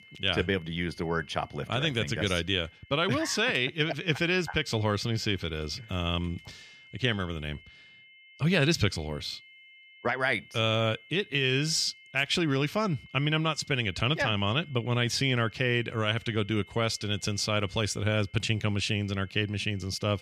yeah. to be able to use the word choplifter. I think that's I think a that's... good idea. But I will say, if if if it is pixel horse, let me see if it is. Um I can't remember the name. Oh yeah, it is Pixel Horse. Right, right. Uh it is Actually, really fun. I mean, I'm not spending a ton of yeah. time on it, but when I see an arcade or I have to go do a quest and it's inside a place that has pachinko machines and arcade machines and stuff,